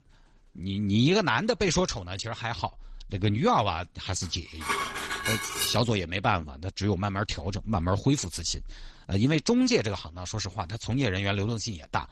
。你你一个男的被说丑呢，其实还好，那个女娃娃还是介意。但小左也没办法，他只有慢慢调整，慢慢恢复自信。呃，因为中介这个行当，说实话，他从业人员流动性也大。